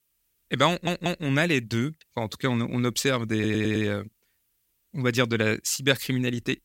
Eh bien, on a les deux. En tout cas, on observe des. On va dire de la cybercriminalité